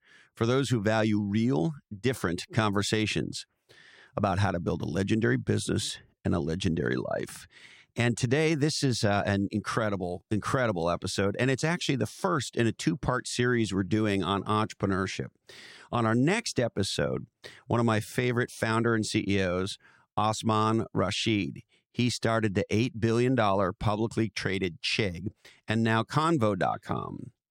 for those who value real, different conversations about how to build a legendary business and a legendary life. And today, this is uh, an incredible, incredible episode, and it's actually the first in a two-part series we're doing on entrepreneurship. On our next episode, one of my favorite founder and CEOs. Osman Rashid. He started the $8 billion publicly traded Chig and now Convo.com.